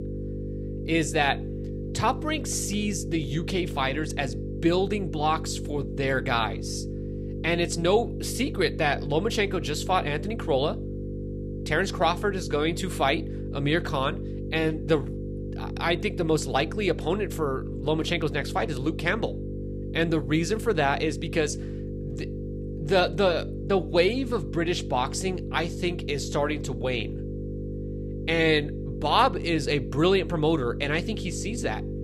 is that Top Rank sees the UK fighters as. Building blocks for their guys, and it's no secret that Lomachenko just fought Anthony Carolla. Terrence Crawford is going to fight Amir Khan, and the I think the most likely opponent for Lomachenko's next fight is Luke Campbell. And the reason for that is because the the the, the wave of British boxing I think is starting to wane, and Bob is a brilliant promoter, and I think he sees that.